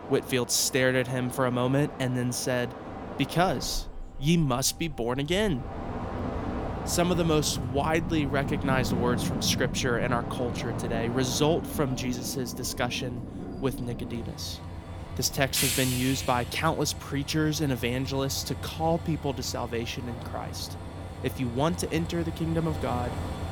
whitfield stared at him for a moment and then said because. Ye must be born again. Some of the most widely recognized words from Scripture and our culture today result from Jesus' discussion with Nicodemus. This text has been used by countless preachers and evangelists to call people to salvation in Christ. If you want to enter the kingdom of God,